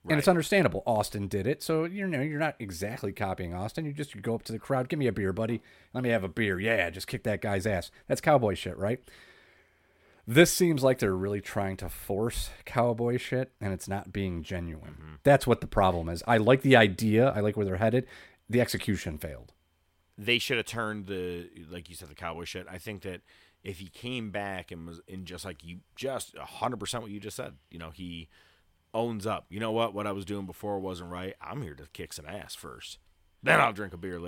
and it's understandable austin did it so you know you're not exactly copying austin you just you go up to the crowd give me a beer buddy let me have a beer yeah just kick that guy's ass that's cowboy shit right this seems like they're really trying to force cowboy shit and it's not being genuine mm-hmm. that's what the problem is i like the idea i like where they're headed the execution failed they should have turned the like you said the cowboy shit i think that if he came back and was in just like you, just hundred percent what you just said, you know, he owns up. You know what? What I was doing before wasn't right. I'm here to kick some ass first. Then I'll drink a beer